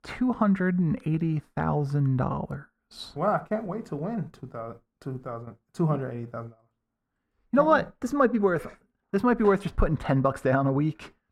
two hundred and eighty thousand dollars. Wow, I can't wait to win two thousand. Two thousand, two hundred eighty thousand dollars. You know what? This might be worth. This might be worth just putting ten bucks down a week.